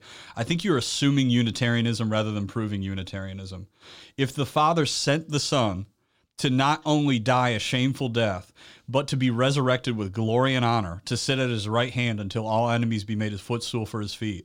I think you're assuming Unitarianism rather than proving Unitarianism. If the Father sent the Son. To not only die a shameful death, but to be resurrected with glory and honor, to sit at his right hand until all enemies be made his footstool for his feet.